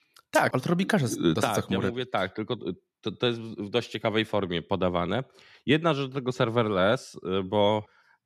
Tak, ale to robi Ja mówię tak, tylko to, to jest w dość ciekawej formie podawane. Jedna rzecz do tego serverless, bo